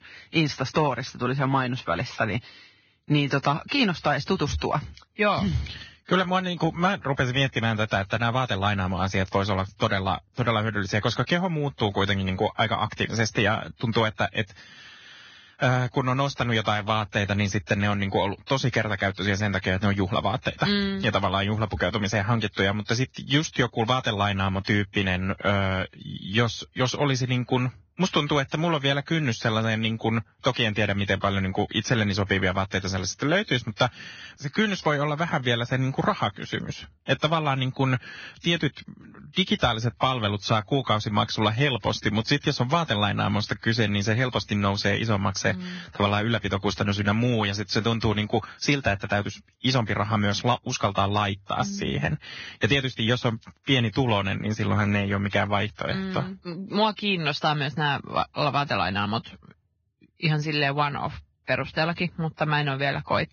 Insta-storissa, tuli siellä mainosvälissä, niin, niin tota, kiinnostaisi tutustua. Joo. Kyllä mulla, niin kun, mä, rupesin miettimään tätä, että nämä vaatelainaamo-asiat voisi olla todella, todella hyödyllisiä, koska keho muuttuu kuitenkin niin aika aktiivisesti ja tuntuu, että et Ö, kun on ostanut jotain vaatteita, niin sitten ne on niin kuin, ollut tosi kertakäyttöisiä sen takia, että ne on juhlavaatteita. Mm. Ja tavallaan juhlapukeutumiseen hankittuja. Mutta sitten just joku vaatelainaamotyyppinen, jos, jos olisi niin kuin... Musta tuntuu, että mulla on vielä kynnys sellaiseen, niin toki en tiedä, miten paljon niin itselleni sopivia vaatteita sellaisesta löytyisi, mutta se kynnys voi olla vähän vielä se niin kun rahakysymys. Että tavallaan niin kun, tietyt digitaaliset palvelut saa kuukausimaksulla helposti, mutta sitten jos on vaatelainaamosta kyse, niin se helposti nousee isommaksi mm. tavallaan ylläpitokustannuksena muu, ja sit se tuntuu niin kun, siltä, että täytyisi isompi raha myös la- uskaltaa laittaa mm. siihen. Ja tietysti, jos on pieni tulonen, niin silloinhan ne ei ole mikään vaihtoehto. Mm. Mua kiinnostaa myös nämä. Laatella va- mutta ihan sille one-off perusteellakin, mutta mä en ole vielä